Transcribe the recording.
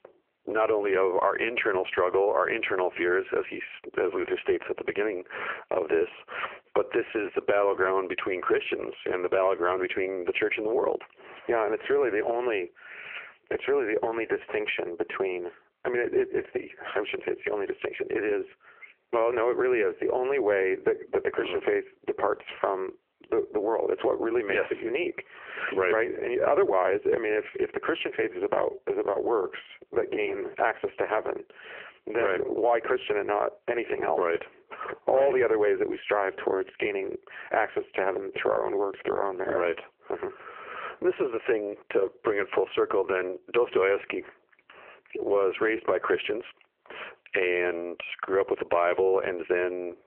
not only of our internal struggle, our internal fears, as he as Luther states at the beginning of this, but this is the battleground between Christians and the battleground between the church and the world. yeah, and it's really the only it's really the only distinction between I mean it, it, it's the I shouldn't say it's the only distinction. It is, well, no, it really is the only way that, that the Christian mm-hmm. faith departs from the the world. It's what really makes yes. it unique. Right. right, and otherwise, I mean, if if the Christian faith is about is about works that gain mm-hmm. access to heaven, then right. why Christian and not anything else? Right, all right. the other ways that we strive towards gaining access to heaven through our own works, through our own merit. Right, mm-hmm. this is the thing to bring it full circle. Then Dostoevsky was raised by Christians and grew up with the Bible, and then,